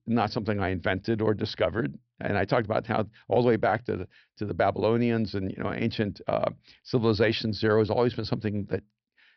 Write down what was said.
not something I invented or discovered. And I talked about how all the way back to the, to the Babylonians and you know, ancient uh, civilizations, zero has always been something that